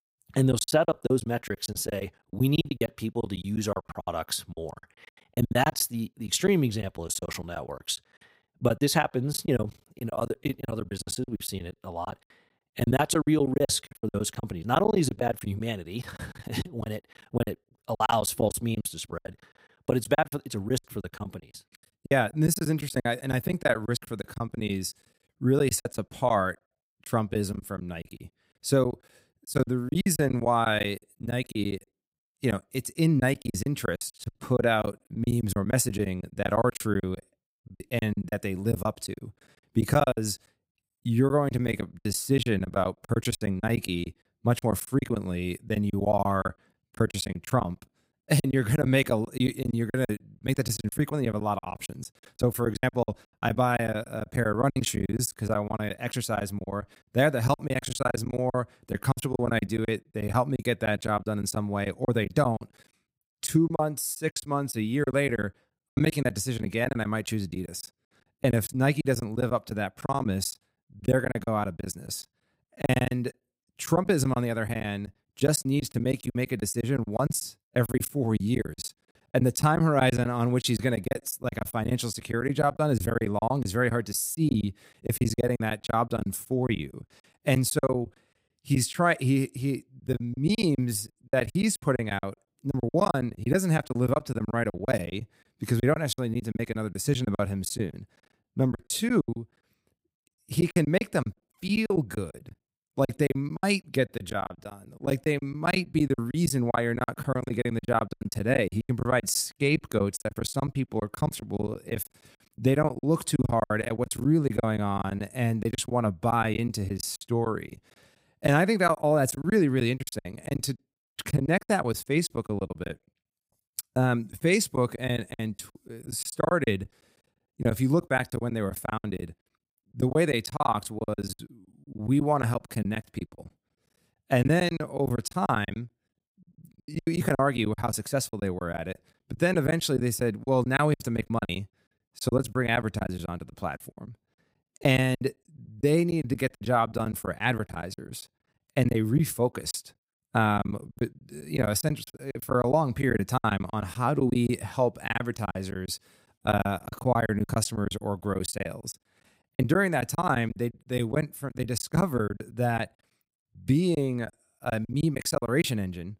And they'll set up those metrics and say, we need to get people to use our products more. And that's the, the extreme example of social networks. But this happens, you know, in other in other businesses. We've seen it a lot. And that's a real risk for those companies. Not only is it bad for humanity when it when it allows false memes to spread. But it's bad for, it's a risk for the companies. Yeah, and this is interesting. I, and I think that risk for the companies really sets apart Trumpism from Nike. So, so the reason why Nike, you know, it's in Nike's interest to put out memes or messaging that are true and that they live up to, because you're going to make a decision about purchasing Nike much more frequently than you are purchasing Trump and you're going to make a and you're going to make that decision frequently you have a lot of options so for example i buy a, a pair of running shoes because i want to exercise more they're to the help me exercise more they're comfortable when i do it they help me get that job done in some way or they don't two months six months a year later i'm making that decision again and i might choose adidas and if nike doesn't live up to that promise they're going to go out of business and trumpism on the other hand just needs to make you make a decision once every four years, and the time horizon on which he's going to get like a financial security job done is very long. It's very hard to see if he's getting that job done for you, and so he's trying. He he. The memes that he's putting out. Number one, he doesn't have to live up to them right away because we don't actually need to make another decision about him soon. Number two, he can make them feel good. Like they might get the job done. Like they might be the reason why you're not currently getting the job done today. He can provide scapegoats that, for some people, are comfortable if they don't look too hard at what's really going on and they just want to buy into his story. And I think that all that's really, really interesting. And to connect that with Facebook a little bit, um, Facebook and and tw- started. You know, if you look back to when they were founded, the way they talked was. We want to help connect people. And then, over time, you, you can argue how successful they were at it. But then eventually they said, "Well, now we have to make money, so let's bring advertisers onto the platform." And they needed to get the job done for advertisers, and they refocused, um, but you know essentially for a long period of time on how do we help advertisers uh, acquire new customers or grow sales? And during that time, they, they, went from, they discovered that being a meme acceleration engine,